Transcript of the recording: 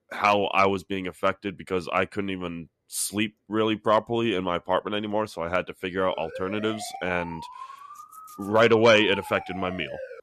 how I was being affected because I couldn't even sleep really properly in my apartment anymore. So I had to figure out alternatives. And right away, it affected my meal,